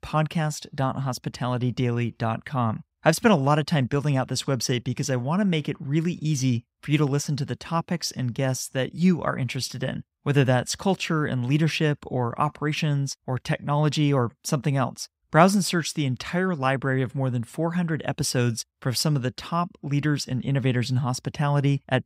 podcast.hospitalitydaily.com. I've spent a lot of time building out this website because I want to make it really easy for you to listen to the topics and guests that you are interested in. Whether that's culture and leadership or operations or technology or something else, browse and search the entire library of more than 400 episodes for some of the top leaders and innovators in hospitality at